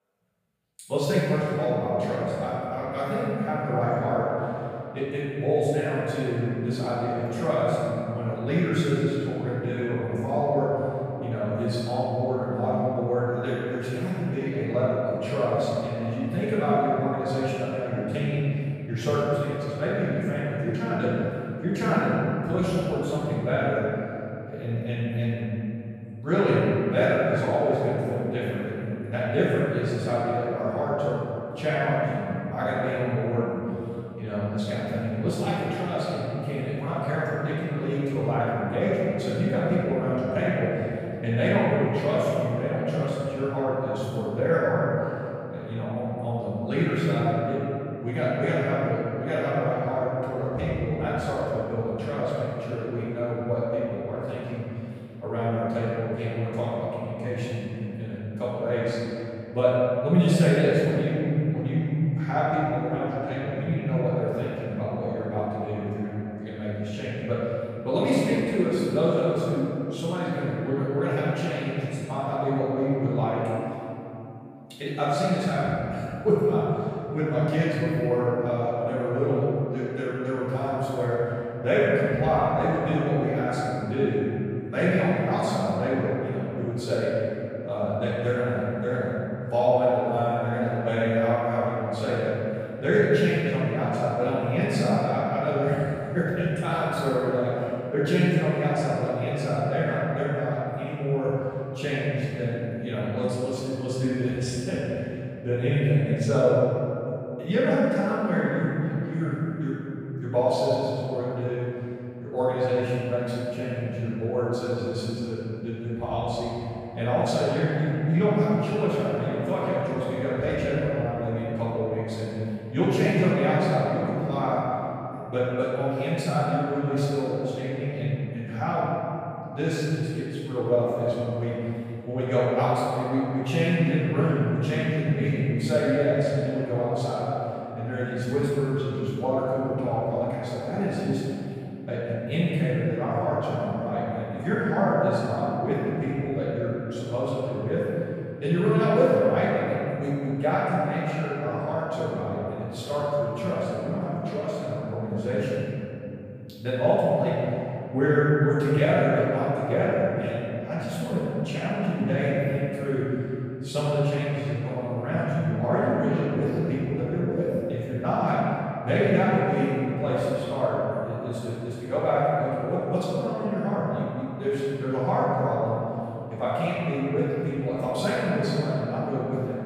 let's think first of all about trust I I, I think having the right heart it, it boils down to this idea of trust and when a leader says this is what we're going to do or when a follower you know, is on board or not on board? There, there's got to be a level of trust. And as you think about your organization right now, your team, your circumstances, maybe even your family. If you're trying to, if you're trying to push towards something better, and and and really better is always going to feel different. It, and, and that different is this idea of our hearts are challenged. And am I going to be on board? And you know, this kind of thing. Well, this lack of trust can can, if we're not careful, it can lead to a lack of engagement. So if you've got people around your table and they don't really trust you they don't trust that your heart is for their heart uh, you know on on the leader side it we got we got to have the we got to have the right heart toward our people and that starts with building trust making sure that we know what people are thinking around our table again we're going to talk about communication in, in a couple days but let me just say this when you when you have people around your table. You need to know what they're thinking about what you're about to do. If you're gonna, if you're gonna make this change, but, but let me speak to us, those of us who somebody's gonna, we're gonna, we're gonna have a change. It might not be what we would like. It, I've seen this happen with my, with my kids before uh, when they were little. There, there, there were times where they would comply. They would do what we ask them to do. Maybe on the outside they would, you know, we would say uh, they, they're gonna, they're gonna all in line they're going to obey how, however you want to say that they're going to change on the outside but on the inside I, I know there, there have been times where we're like they're changing on the outside but on the inside they're not they're not any more changed than you know let's let's do let's do this then than anything and so you ever have a time where you, you you're your your boss says this is what we're going to do your organization makes a change your board says this is the the new policy and all of a sudden you you you don't have a choice right now you don't feel like you have a choice cuz you got a paycheck on the line maybe in a couple of weeks and you'll change on the outside you'll comply but but on the inside you're really still standing and and how this just gets real rough is when we when we go out I mean we we change in the room we change in the meeting we say yes and then we go outside and there are these whispers there's this water cooler talk all that kind of stuff that is just an indicator that our hearts are not right. If your heart is not with the people that you're supposedly with, then you're really not with them, right? I mean, we we've got to make sure our hearts are right, and it starts with trust. If we don't have trust in our organization, then ultimately we're we're together but not together. And I just want to challenge you today to think through some of the changes that are going on around you. Are you really with the people that you're with? If you're not, Maybe that would be the place to start. Is to is to go back and look at what what's going on in your heart. You, you there's there's a heart problem. If I can't be with the people, if I'm saying I'm with somebody and I'm not really with them,